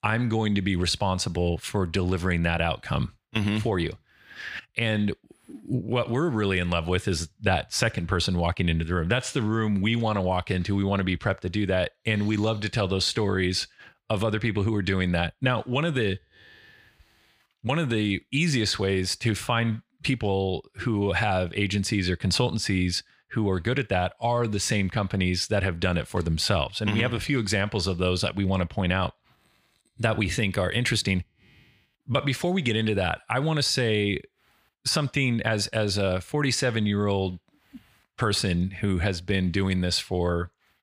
I'm going to be responsible for delivering that outcome mm-hmm. for you. And what we're really in love with is that second person walking into the room. That's the room we want to walk into. We want to be prepped to do that and we love to tell those stories of other people who are doing that. Now, one of the one of the easiest ways to find people who have agencies or consultancies who are good at that are the same companies that have done it for themselves and mm-hmm. we have a few examples of those that we want to point out that we think are interesting but before we get into that i want to say something as as a 47 year old person who has been doing this for